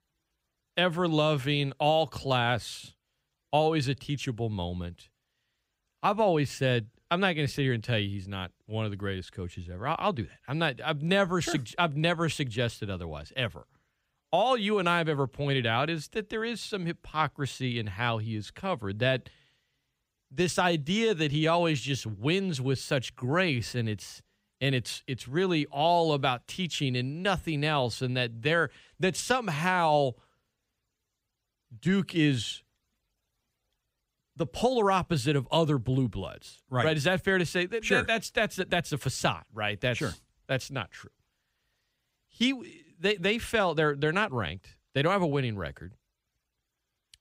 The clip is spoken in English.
ever loving all class always a teachable moment. I've always said I'm not going to sit here and tell you he's not one of the greatest coaches ever. I'll, I'll do that. I'm not I've never sure. suge- I've never suggested otherwise ever. All you and I have ever pointed out is that there is some hypocrisy in how he is covered that this idea that he always just wins with such grace and it's and it's it's really all about teaching and nothing else and that there that somehow Duke is the polar opposite of other blue bloods right, right? is that fair to say sure. that that's that's a, that's a facade right that's sure. that's not true he they they felt they're they're not ranked. They don't have a winning record.